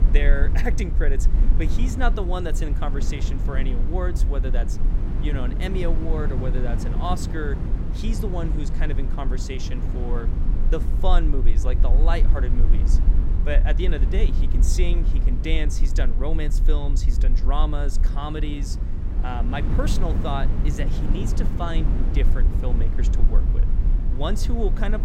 their acting credits, but he's not the one that's in conversation for any awards, whether that's you know, an Emmy Award or whether that's an Oscar. He's the one who's kind of in conversation for the fun movies, like the lighthearted movies. But at the end of the day, he can sing, he can dance, he's done romance films, he's done dramas, comedies. Uh, my personal thought is that he needs to find different filmmakers to work with, ones who will kind of